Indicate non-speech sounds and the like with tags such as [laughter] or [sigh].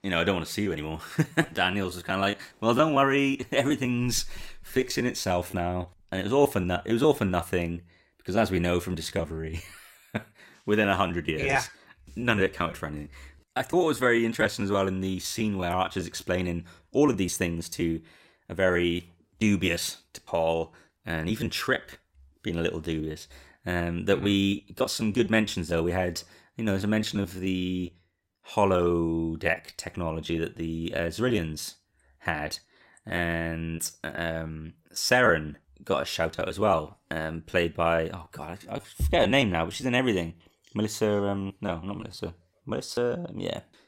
you know, I don't want to see you anymore. [laughs] Daniels was kind of like, well, don't worry, everything's fixing itself now. And it was all that. No- it was all for nothing because, as we know from Discovery, [laughs] within a hundred years, yeah. none of it counted for anything. I thought it was very interesting as well in the scene where Archer's explaining. All of these things to a very dubious to Paul, and even Trip being a little dubious. Um, that we got some good mentions, though. We had, you know, there's a mention of the hollow deck technology that the uh, Zerillians had, and um, Saren got a shout out as well, um, played by, oh God, I, I forget her name now, but she's in everything. Melissa, um, no, not Melissa. Melissa, yeah.